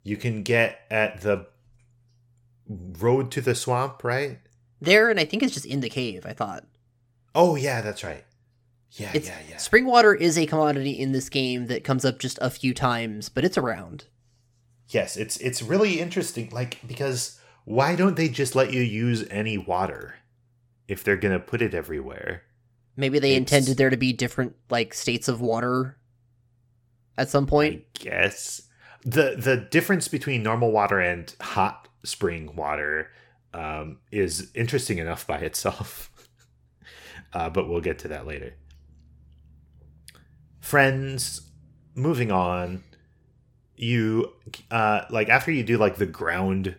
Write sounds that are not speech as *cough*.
you can get at the road to the swamp, right? There, and I think it's just in the cave, I thought. Oh yeah, that's right. Yeah, it's, yeah, yeah. Spring water is a commodity in this game that comes up just a few times, but it's around. Yes, it's it's really interesting. Like, because why don't they just let you use any water if they're gonna put it everywhere? Maybe they it's, intended there to be different like states of water at some point. I guess the the difference between normal water and hot spring water um, is interesting enough by itself. *laughs* uh, but we'll get to that later. Friends, moving on. You, uh, like after you do like the ground